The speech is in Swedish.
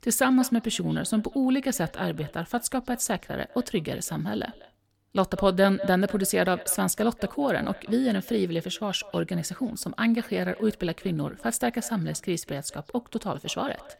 tillsammans med personer som på olika sätt arbetar för att skapa ett säkrare och tryggare samhälle. Lottapodden den är producerad av Svenska Lottakåren och vi är en frivillig försvarsorganisation som engagerar och utbildar kvinnor för att stärka samhällets krisberedskap och totalförsvaret.